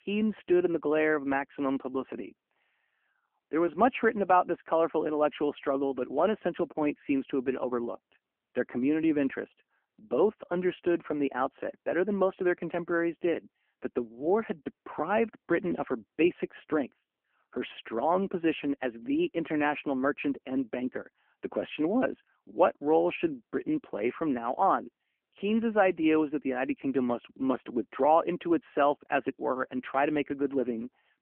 stood in the glare of maximum publicity. There was much written about this colorful intellectual struggle, but one essential point seems to have been overlooked: their community of interest. Both understood from the outset, better than most of their contemporaries did, that the war had deprived Britain of her basic strength, her strong position as the international merchant and banker. The question was, what role should Britain play from now on? Keynes's idea was that the United Kingdom must must withdraw into itself as it were, and try to make a good living